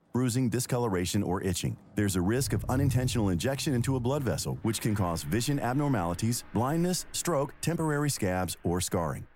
bruising, discoloration or itching. There's a risk of unintentional injection into a blood vessel, which can cause vision abnormalities, blindness, stroke, temporary scabs, or scarring.